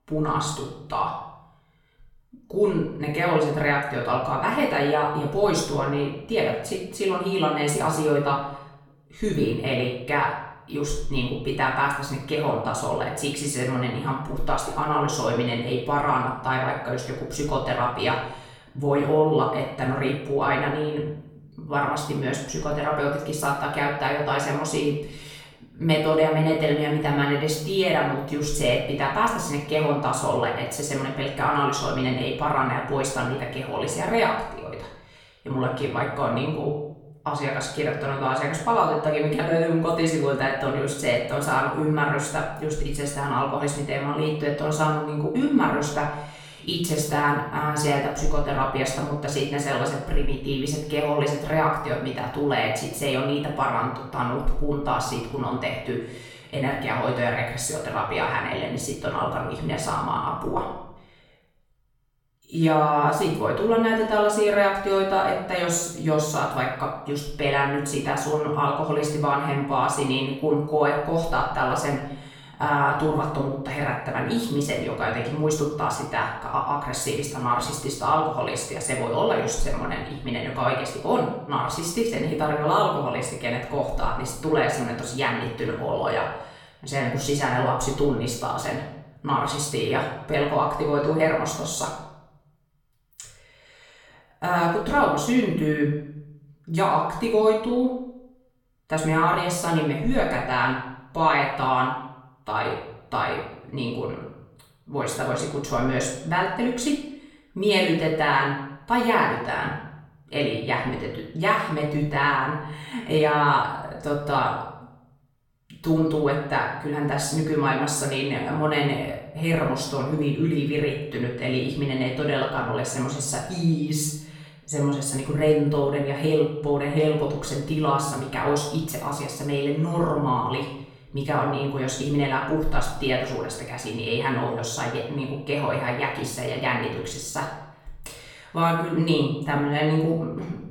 punastuttaa. Kun ne keholliset reaktiot alkaa vähetä ja, ja, poistua, niin tiedät sit silloin hiilanneesi asioita hyvin, eli just niin kuin pitää päästä sinne kehon tasolle, että siksi semmoinen ihan puhtaasti analysoiminen ei paranna, tai vaikka just joku psykoterapia, voi olla, että no riippuu aina niin, varmasti myös psykoterapeutitkin saattaa käyttää jotain semmoisia metodeja, menetelmiä, mitä mä en edes tiedä, mutta just se, että pitää päästä sinne kehon tasolle, että se semmoinen pelkkä analysoiminen ei parane ja poista niitä kehollisia reaktioita. Ja mullekin vaikka on niin kuin asiakas kirjoittanut tai asiakaspalautettakin, mikä löytyy mun kotisivuilta, että on just se, että on saanut ymmärrystä just itsestään alkoholismiteemaan liittyen, että on saanut ymmärrystä itsestään sieltä psykoterapiasta, mutta sitten ne sellaiset primitiiviset keholliset reaktiot, mitä tulee, että se ei ole niitä parantanut kun taas sit, kun on tehty energiahoito- ja regressioterapia hänelle, niin sitten on alkanut ihminen saamaan apua. Ja sit voi tulla näitä tällaisia reaktioita, että jos, jos sä vaikka just pelännyt sitä sun alkoholisti vanhempaasi, niin kun koe kohtaa tällaisen ä, turvattomuutta herättävän ihmisen, joka jotenkin muistuttaa sitä aggressiivista, narsistista alkoholistia, se voi olla just semmoinen ihminen, joka oikeasti on narsisti, sen ei tarvitse olla alkoholisti, kenet kohtaat, niin tulee semmoinen tosi jännittynyt olo ja se niin sisäinen lapsi tunnistaa sen narsistiin ja pelko aktivoituu hermostossa. Kun trauma syntyy ja aktivoituu tässä meidän arjessa, niin me hyökätään, paetaan tai, tai niin kuin sitä voisi kutsua myös välttelyksi, miellytetään tai jäädytään, eli jähmetytään. Ja tota, Tuntuu, että kyllähän tässä nykymaailmassa niin monen hermosto on hyvin ylivirittynyt, eli ihminen ei todellakaan ole semmoisessa ease, semmoisessa niin rentouden ja helppouden, helpotuksen tilassa, mikä olisi itse asiassa meille normaali, mikä on, niin kuin, jos ihminen elää puhtaasta tietoisuudesta käsiin, niin ei hän ole jossain niin kuin keho ihan jäkissä ja jännityksessä vaan kyllä niin, tämmöinen niinku